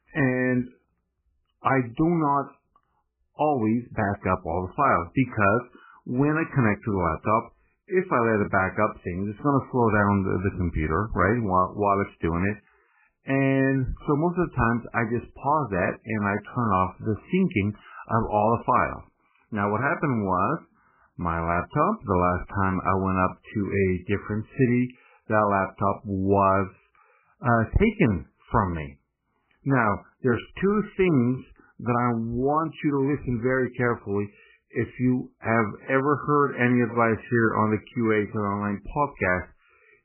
and i do not Always back up all the files because when I connect to the laptop, if I let it back up things, it's going to slow down the computer, right? While, while it's doing it. And so most of the times I just pause that and I turn off the syncing of all the files. Now, what happened was my laptop, the last time I went up to a different city, that laptop was uh, taken from me. Now, there's two things that i want you to listen very carefully if you have ever heard any advice here on the qa's and online podcast